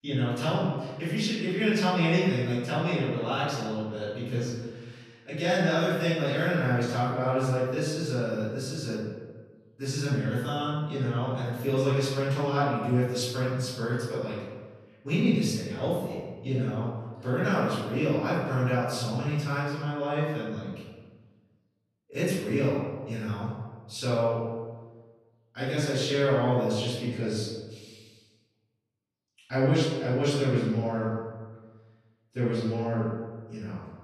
You know, tell me if you should, if you're gonna tell me anything, like tell me to relax a little bit because mm. again, the other thing like Aaron and I always talk about is like this is a this is a this is a marathon, you know, and it feels like a sprint a lot, and you do have to sprint and spurts, but like we need to stay healthy, you yeah. know. Yeah. Burnout is real. I've burned out so many times in my life and like mm-hmm. it's real, you know. So I guess I share all this just because I wish I wish there was more there was more, you know,